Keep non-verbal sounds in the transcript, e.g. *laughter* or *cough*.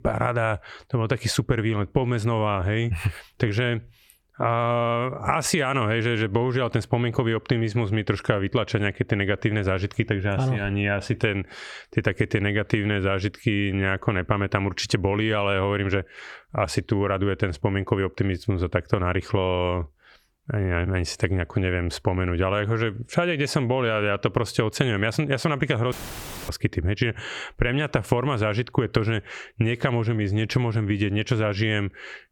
parada, to bol taký super výlet, pomeznová, hej. *laughs* takže a, asi áno, hej, že, že bohužiaľ ten spomenkový optimizmus mi troška vytlača nejaké tie negatívne zážitky, takže asi ano. ani asi ten, tie také tie negatívne zážitky nejako nepamätám, určite boli, ale hovorím, že asi tu raduje ten spomienkový optimizmus a takto narýchlo ani, ani si tak nejako neviem spomenúť. Ale akože, všade, kde som bol, ja, ja to proste oceňujem. Ja som, ja som napríklad hrozný cestovateľský tým, čiže pre mňa tá forma zážitku je to, že niekam môžem ísť, niečo môžem vidieť, niečo zažijem,